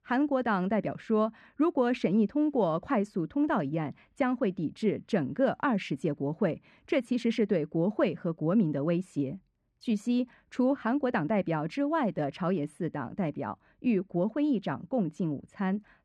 韩国党代表说：“如果审议通过快速通道一案，将会抵制整个二十届国会。这其实是对国会和国民的威胁。”据悉，除韩国党代表之外的朝野四党代表与国会议长共进午餐